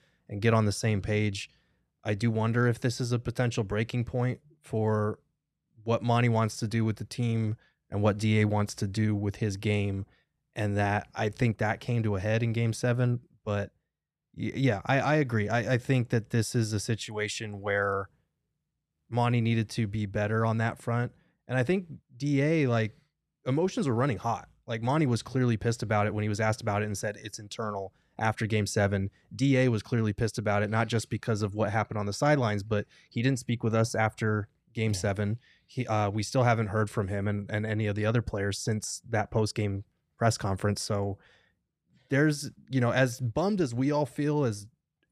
and get on the same page. I do wonder if this is a potential breaking point for what Monty wants to do with the team and what DA wants to do with his game. And that I think that came to a head in game seven, but yeah, I, I agree. I, I think that this is a situation where Monty needed to be better on that front, and I think Da like emotions were running hot. Like Monty was clearly pissed about it when he was asked about it and said it's internal after Game Seven. Da was clearly pissed about it, not just because of what happened on the sidelines, but he didn't speak with us after Game yeah. Seven. He uh, we still haven't heard from him and and any of the other players since that post game press conference. So. There's, you know, as bummed as we all feel, as